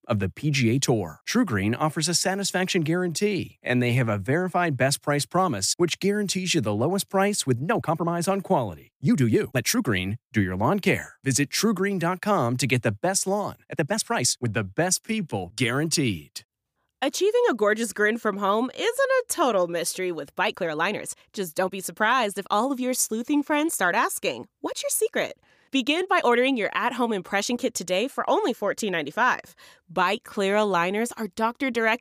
of the PGA Tour. True green offers a satisfaction guarantee, and they have a verified best price promise, which guarantees you the lowest price with no compromise on quality. You do you. Let TrueGreen do your lawn care. Visit truegreen.com to get the best lawn at the best price with the best people guaranteed. Achieving a gorgeous grin from home isn't a total mystery with Bite Clear Aligners. Just don't be surprised if all of your sleuthing friends start asking, "What's your secret?" Begin by ordering your at-home impression kit today for only 14.95. Bite Clear Aligners are doctor